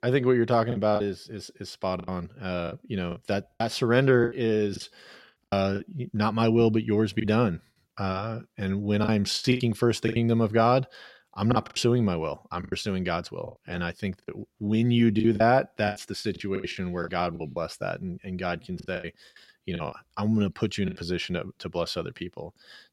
I think what you're talking about is is is spot on. Uh, you know, that, that surrender is uh not my will but yours be done. Uh and when I'm seeking first the kingdom of God i'm not pursuing my will i'm pursuing god's will and i think that when you do that that's the situation where god will bless that and, and god can say you know i'm going to put you in a position to, to bless other people